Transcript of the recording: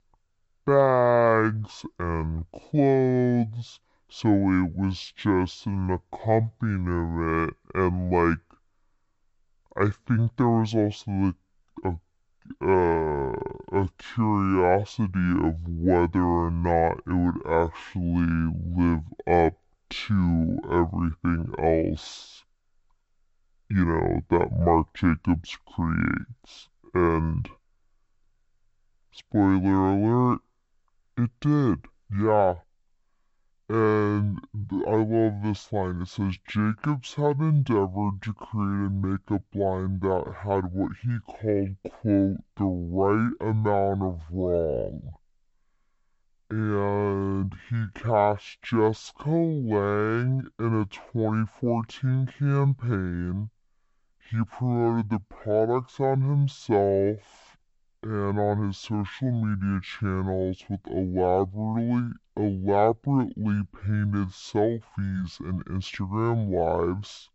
Bags and clothes. So it was just an accompaniment. And like, I think there was also the a, uh, a curiosity of whether or not it would actually live up to everything else, you know, that Mark Jacobs creates. And spoiler alert, it did. Yeah. And th- I love this line. It says Jacobs had endeavored to create a makeup line that had what he called, quote, the right amount of wrong. And he cast Jessica Lang in a 2014 campaign he promoted the products on himself and on his social media channels with elaborately elaborately painted selfies and Instagram lives